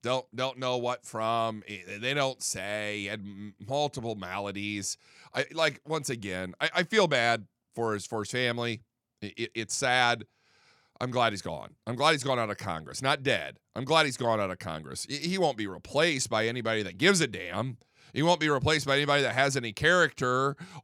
Don't don't know what from. They don't say he had multiple maladies. I like once again. I, I feel bad for his for his family. It, it, it's sad. I'm glad he's gone. I'm glad he's gone out of Congress. Not dead. I'm glad he's gone out of Congress. He won't be replaced by anybody that gives a damn. He won't be replaced by anybody that has any character